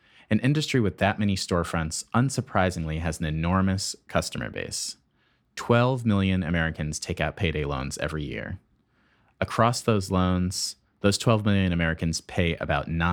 An industry with that many storefronts, unsurprisingly, has an enormous customer base. 12 million Americans take out payday loans every year. Across those loans, those 12 million Americans pay about